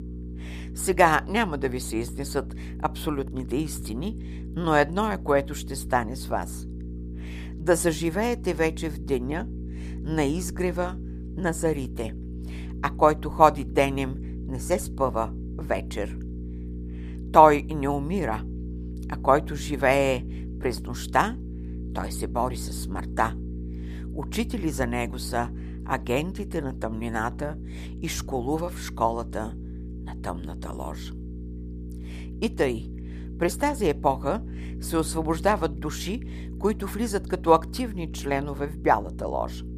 Сега няма да ви се изнесат абсолютните истини, но едно е което ще стане с вас. Да заживеете вече в деня на изгрева на зарите, а който ходи денем, не се спъва вечер. Той не умира, а който живее през нощта, той се бори със смъртта. Учители за него са. Агентите на тъмнината и школува в школата на тъмната ложа. И тъй, през тази епоха се освобождават души, които влизат като активни членове в бялата ложа.